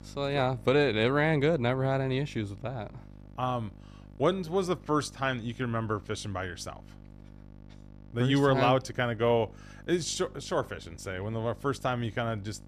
So yeah, but it, it ran good. Never had any issues with that. Um, when was the first time that you can remember fishing by yourself that first you were time? allowed to kind of go it shore fishing? Say when the first time you kind of